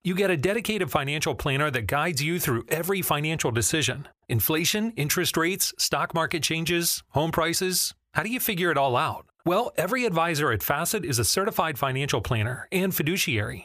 You get a dedicated financial planner that guides you through every financial decision inflation, interest rates, stock market changes, home prices. How do you figure it all out? Well, every advisor at Facet is a certified financial planner and fiduciary.